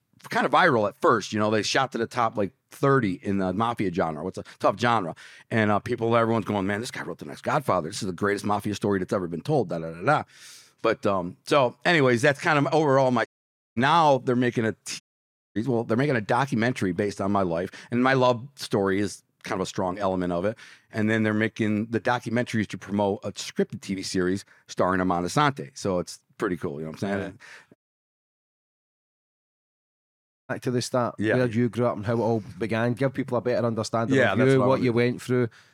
kind of viral at first you know they shot to the top like 30 in the mafia genre what's a tough genre and uh people everyone's going man this guy wrote the next godfather this is the greatest mafia story that's ever been told da, da, da, da. but um so anyways that's kind of overall my now they're making a tv series well they're making a documentary based on my life and my love story is kind of a strong element of it and then they're making the documentaries to promote a scripted tv series starring amanda sante so it's pretty cool you know what i'm saying yeah. back to the start yeah. where you grew up and how it all began. Give people a better understanding, yeah, of you, what, what you be. went through